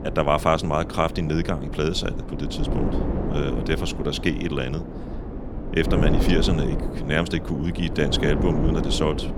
at, der var faktisk en meget kraftig nedgang i pladesalget på det tidspunkt, og derfor skulle der ske et eller andet, efter man i 80'erne ikke, nærmest ikke kunne udgive et dansk album, uden at det solgte